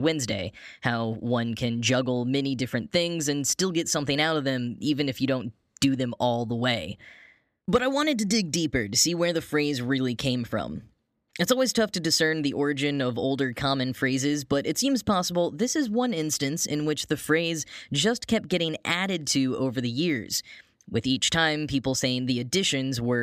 Wednesday, how one can juggle many different things and still get something out of them even if you don't do them all the way. But I wanted to dig deeper to see where the phrase really came from. It's always tough to discern the origin of older common phrases, but it seems possible this is one instance in which the phrase just kept getting added to over the years. With each time people saying the additions